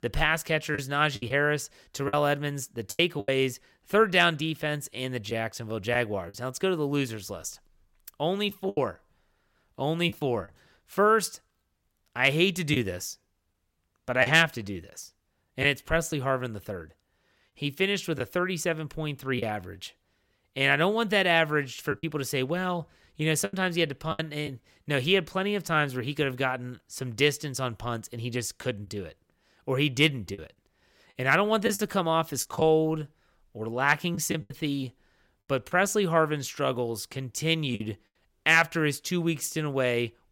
the pass catchers, Najee Harris, Terrell Edmonds, the takeaways, third down defense, and the Jacksonville Jaguars. Now let's go to the losers list. Only four. Only four. First, I hate to do this, but I have to do this. And it's Presley Harvin III. He finished with a 37.3 average and i don't want that average for people to say well you know sometimes he had to punt and no he had plenty of times where he could have gotten some distance on punts and he just couldn't do it or he didn't do it. and i don't want this to come off as cold or lacking sympathy but presley harvin's struggles continued after his two weeks in away